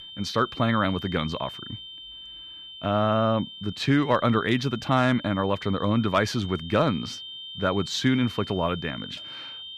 and start playing around with the guns offered uh, the two are underage at the time and are left on their own devices with guns that would soon inflict a lot of damage.